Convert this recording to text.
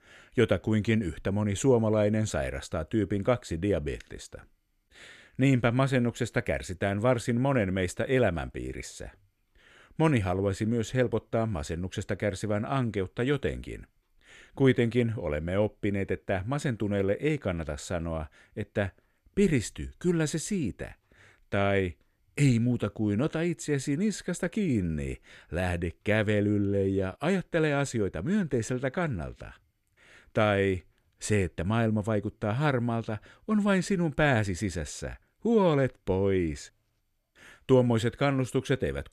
Jota kuinkin yhtä moni suomalainen sairastaa tyypin kaksi diabetesta. Niinpä masennuksesta kärsitään varsin monen meistä elämänpiirissä. Moni haluaisi myös helpottaa masennuksesta kärsivän ankeutta jotenkin. Kuitenkin olemme oppineet, että masentuneelle ei kannata sanoa, että piristy, kyllä se siitä. Tai ei muuta kuin ota itseäsi niskasta kiinni, lähde kävelylle ja ajattele asioita myönteiseltä kannalta. Tai se, että maailma vaikuttaa harmalta, on vain sinun pääsi sisässä. Huolet pois! Tuommoiset kannustukset eivät